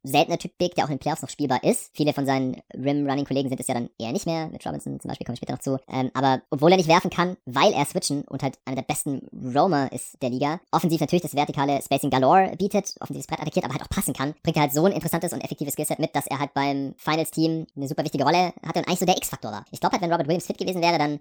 seltener Typ Big, der auch in den Playoffs noch spielbar ist. Viele von seinen Rim-Running-Kollegen sind es ja dann eher nicht mehr. Mit Robinson zum Beispiel kommen wir später noch zu. Aber obwohl er nicht werfen kann, weil er switchen und halt einer der besten Roamer ist der Liga, offensiv natürlich das vertikale Spacing Galore bietet, offensives Brett attackiert, aber halt auch passen kann, bringt er halt so ein interessantes und effektives Skillset mit, dass er halt beim Finals-Team eine super wichtige Rolle hatte und eigentlich so der X-Faktor war. Ich glaube halt, wenn Robert Williams fit gewesen wäre, dann